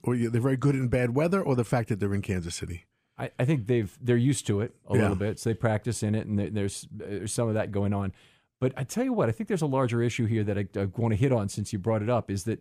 or they're very good in bad weather, or the fact that they're in Kansas City? I, I think they've they're used to it a yeah. little bit, so they practice in it, and there's, there's some of that going on. But I tell you what, I think there's a larger issue here that I, I want to hit on since you brought it up is that